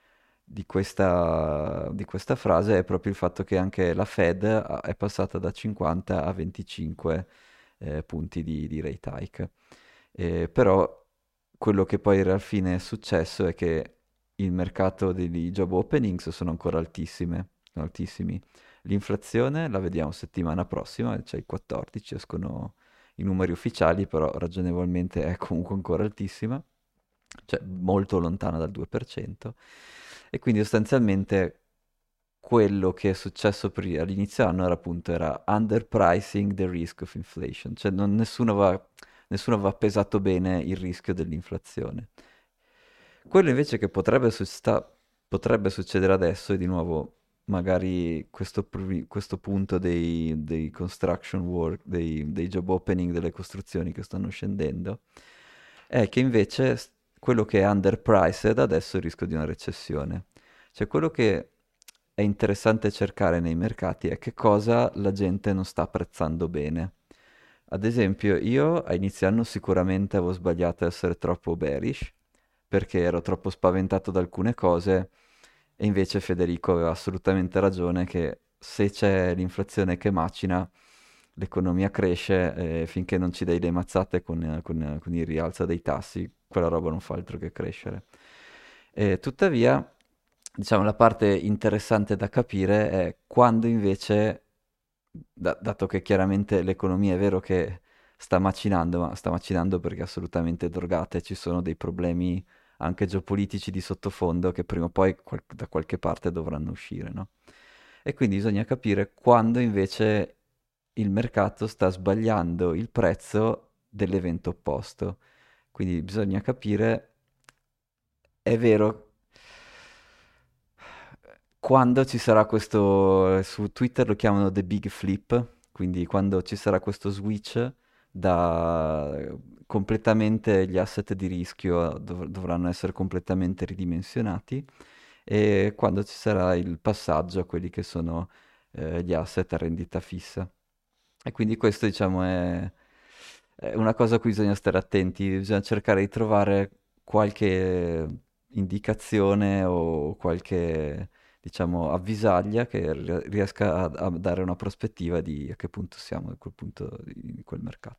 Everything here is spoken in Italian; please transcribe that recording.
di, questa, di questa frase è proprio il fatto che anche la Fed è passata da 50 a 25 eh, punti di, di rate hike. E, però quello che poi alla fine è successo è che il mercato dei job openings sono ancora altissimi. L'inflazione la vediamo settimana prossima, cioè il 14, escono i numeri ufficiali, però ragionevolmente è comunque ancora altissima, cioè molto lontana dal 2%. E quindi sostanzialmente quello che è successo all'inizio anno appunto era underpricing the risk of inflation, cioè non nessuno aveva nessuno va pesato bene il rischio dell'inflazione. Quello invece che potrebbe, su- potrebbe succedere adesso è di nuovo... Magari questo, pr- questo punto dei, dei construction work, dei, dei job opening delle costruzioni che stanno scendendo, è che invece quello che è underpriced adesso è il rischio di una recessione. Cioè, quello che è interessante cercare nei mercati è che cosa la gente non sta apprezzando bene. Ad esempio, io a anno sicuramente avevo sbagliato a essere troppo bearish perché ero troppo spaventato da alcune cose e invece Federico aveva assolutamente ragione che se c'è l'inflazione che macina l'economia cresce finché non ci dai le mazzate con, con, con il rialzo dei tassi quella roba non fa altro che crescere e tuttavia diciamo la parte interessante da capire è quando invece da, dato che chiaramente l'economia è vero che sta macinando ma sta macinando perché è assolutamente drogate ci sono dei problemi anche geopolitici di sottofondo che prima o poi qual- da qualche parte dovranno uscire, no? E quindi bisogna capire quando invece il mercato sta sbagliando il prezzo dell'evento opposto. Quindi bisogna capire, è vero, quando ci sarà questo, su Twitter lo chiamano The Big Flip, quindi quando ci sarà questo switch da completamente gli asset di rischio dov- dovranno essere completamente ridimensionati e quando ci sarà il passaggio a quelli che sono eh, gli asset a rendita fissa e quindi questo diciamo è... è una cosa a cui bisogna stare attenti, bisogna cercare di trovare qualche indicazione o qualche diciamo, avvisaglia, che riesca a dare una prospettiva di a che punto siamo in quel punto di quel